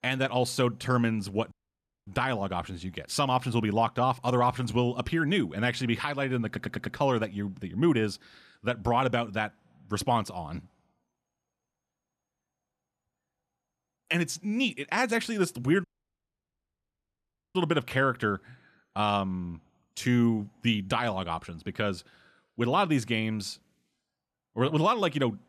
and that also determines what dialogue options you get. Some options will be locked off. Other options will appear new and actually be highlighted in the color that you that your mood is that brought about that response on. And it's neat. It adds actually this weird little bit of character um, to the dialogue options because with a lot of these games, or with a lot of like you know